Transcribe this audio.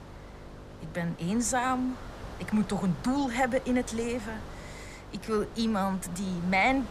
ik ben eenzaam, ik moet toch een doel hebben in het leven. Ik wil iemand die mijn